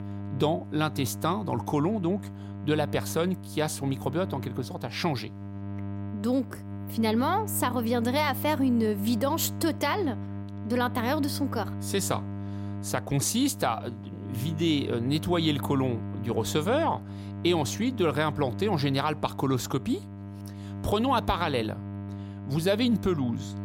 dans l'intestin, dans le côlon donc de la personne qui a son microbiote en quelque sorte à changer. Donc finalement, ça reviendrait à faire une vidange totale de l'intérieur de son corps. C'est ça. Ça consiste à vider, nettoyer le côlon du receveur et ensuite de le réimplanter en général par coloscopie. Prenons un parallèle. Vous avez une pelouse.